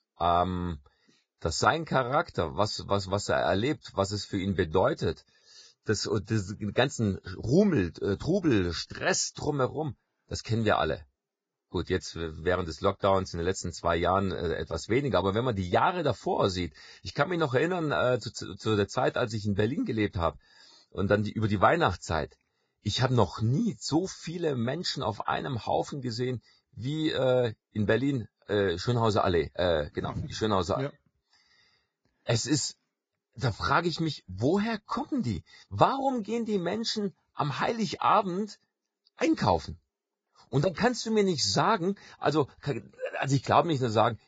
ähm, dass sein Charakter, was, was, was er erlebt, was es für ihn bedeutet, den ganzen Rummel, Trubel, Stress drumherum, das kennen wir alle. Gut, jetzt während des Lockdowns in den letzten zwei Jahren etwas weniger. Aber wenn man die Jahre davor sieht, ich kann mich noch erinnern äh, zu, zu, zu der Zeit, als ich in Berlin gelebt habe. Und dann die, über die Weihnachtszeit. Ich habe noch nie so viele Menschen auf einem Haufen gesehen, wie äh, in Berlin, äh, Schönhauser Allee, äh, genau, Schönhauser Allee. Ja. Es ist, da frage ich mich, woher kommen die? Warum gehen die Menschen am Heiligabend einkaufen? Und dann kannst du mir nicht sagen, also, also ich glaube nicht nur sagen,